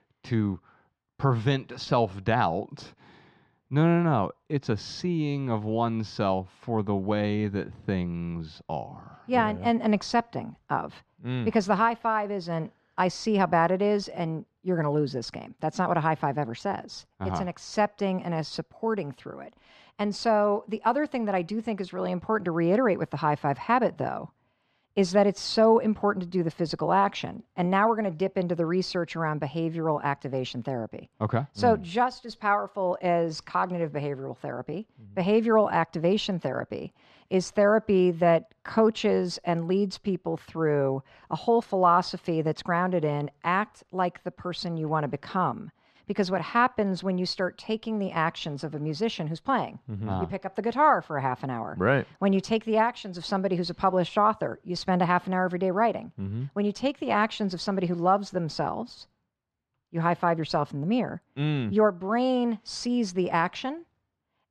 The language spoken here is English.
to prevent self-doubt. No, no, no. It's a seeing of oneself for the way that things are. Yeah. yeah. And, and, and accepting of, mm. because the high five isn't I see how bad it is, and you're gonna lose this game. That's not what a high five ever says. Uh-huh. It's an accepting and a supporting through it. And so, the other thing that I do think is really important to reiterate with the high five habit, though. Is that it's so important to do the physical action. And now we're gonna dip into the research around behavioral activation therapy. Okay. Mm-hmm. So, just as powerful as cognitive behavioral therapy, mm-hmm. behavioral activation therapy is therapy that coaches and leads people through a whole philosophy that's grounded in act like the person you wanna become. Because what happens when you start taking the actions of a musician who's playing, mm-hmm. ah. you pick up the guitar for a half an hour. Right. When you take the actions of somebody who's a published author, you spend a half an hour every day writing. Mm-hmm. When you take the actions of somebody who loves themselves, you high-five yourself in the mirror, mm. your brain sees the action,